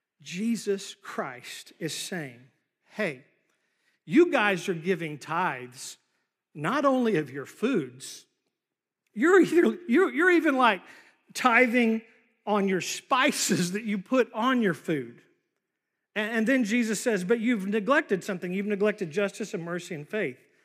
Jesus Christ is saying, Hey, you guys are giving tithes not only of your foods, you're, either, you're, you're even like tithing on your spices that you put on your food. And, and then Jesus says, But you've neglected something. You've neglected justice and mercy and faith.